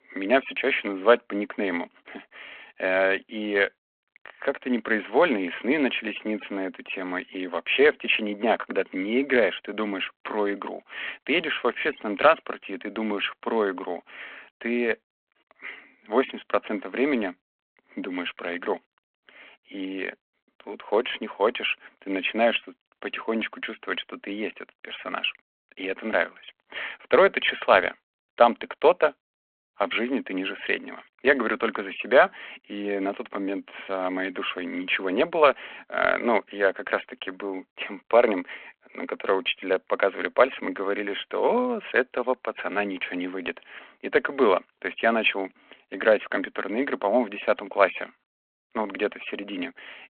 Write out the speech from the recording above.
меня все чаще называют по никнейму. И как-то непроизвольно, и сны начали сниться на эту тему, и вообще в течение дня, когда ты не играешь, ты думаешь про игру. Ты едешь в общественном транспорте, и ты думаешь про игру. Ты 80% времени думаешь про игру. И тут хочешь, не хочешь, ты начинаешь потихонечку чувствовать, что ты есть этот персонаж. И это нравилось. Второе это тщеславие. Там ты кто-то, а в жизни ты ниже среднего. Я говорю только за себя, и на тот момент с моей душой ничего не было. Ну, я как раз-таки был тем парнем, на которого учителя показывали пальцы, мы говорили, что «О, с этого пацана ничего не выйдет. И так и было. То есть я начал играть в компьютерные игры, по-моему, в 10 классе. Ну, вот где-то в середине.